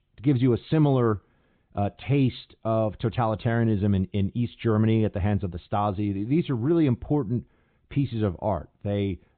gives you a similar uh, taste of totalitarianism in, in East Germany at the hands of the Stasi. These are really important pieces of art. They,